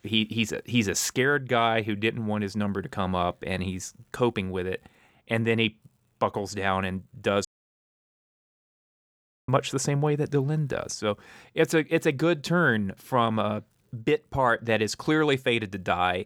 he's a he's a scared guy who didn't want his number to come up and he's coping with it and then he buckles down and does much the same way that dolin does so it's a it's a good turn from a bit part that is clearly fated to die